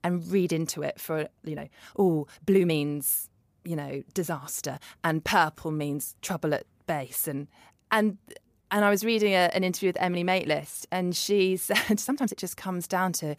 and read into it for, you know, oh, blue means, you know, disaster and purple means trouble at base and, and, and I was reading a, an interview with Emily Maitlis and she said, sometimes it just comes down to